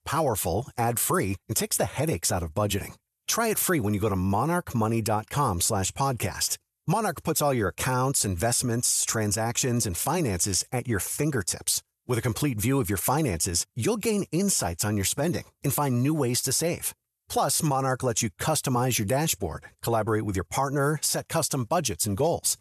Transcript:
powerful, ad-free, and takes the headaches out of budgeting. Try it free when you go to monarchmoney.com/podcast. Monarch puts all your accounts, investments, transactions, and finances at your fingertips. With a complete view of your finances, you'll gain insights on your spending and find new ways to save. Plus, Monarch lets you customize your dashboard, collaborate with your partner, set custom budgets and goals,